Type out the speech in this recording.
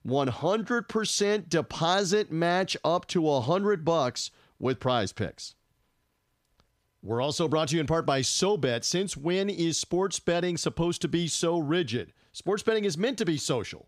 one hundred percent deposit match up to hundred bucks with Prize Picks. We're also brought to you in part by SoBet. Since when is sports betting supposed to be so rigid? Sports betting is meant to be social.